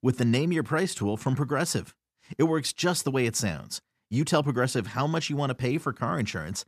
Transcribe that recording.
with the Name Your Price tool from Progressive. It works just the way it sounds. You tell Progressive how much you want to pay for car insurance,